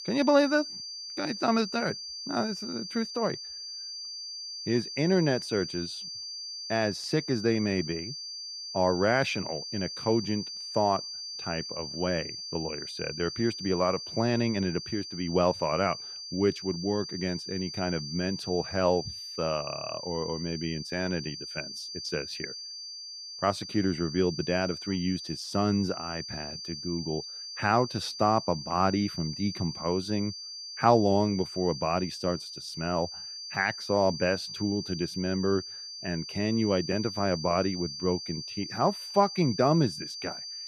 Can you believe this? this Guy's dumb as dirt. No, this is a true story. His internet searches, as sick as they may be, are rational in a cogent thought type of way, the lawyer said. There appears to be a lot of planning and it appears to be well thought out, which would work against any kind of mental health uh, or, or maybe insanity defense, it says here. Prosecutors revealed the dad of three used his son's iPad to Google how to stop a body from decomposing, how long before a body starts to smell, hacksaw best tool to dismember. And can you identify a body with broken teeth? How fucking dumb is this guy?